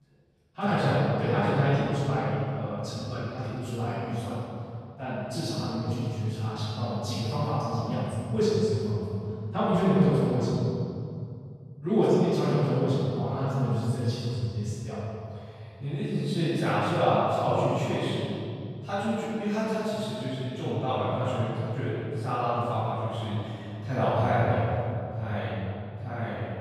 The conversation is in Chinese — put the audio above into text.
，他可能还对他可能还提不出来呃成本，他提不出来预算，但至少他能够具体觉例出他想到的几个方法长什么样子，为什么是这个方法，他明确能够讲出来为什么。如果今天乔许讲不出来为什么的话，那他真的就是这个棋手是直接死掉、欸。了。你的意思是假设啊，乔许确实。他就觉，因为他他其实就是，就我们刚刚描述，他觉得他觉得沙拉的方法就是太老派了，对，太太